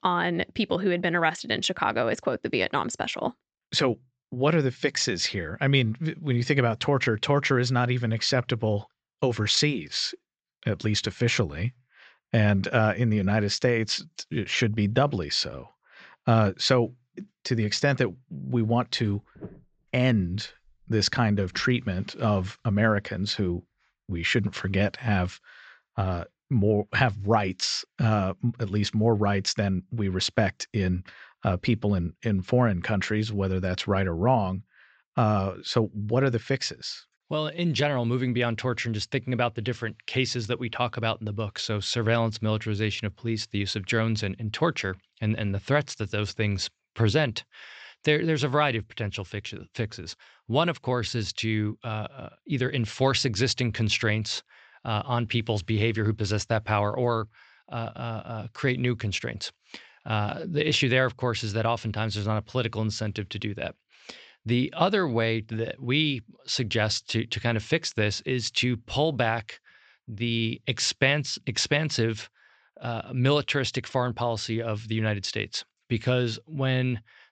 on people who had been arrested in Chicago as "quote the Vietnam Special." So, what are the fixes here? I mean, when you think about torture, torture is not even acceptable overseas at least officially and uh, in the united states it should be doubly so uh, so to the extent that we want to end this kind of treatment of americans who we shouldn't forget have uh, more have rights uh, at least more rights than we respect in uh, people in in foreign countries whether that's right or wrong uh, so what are the fixes well, in general, moving beyond torture and just thinking about the different cases that we talk about in the book so, surveillance, militarization of police, the use of drones, and, and torture, and, and the threats that those things present there, there's a variety of potential fix, fixes. One, of course, is to uh, either enforce existing constraints uh, on people's behavior who possess that power or uh, uh, uh, create new constraints. Uh, the issue there, of course, is that oftentimes there's not a political incentive to do that. The other way that we suggest to, to kind of fix this is to pull back the expanse, expansive uh, militaristic foreign policy of the United States. Because when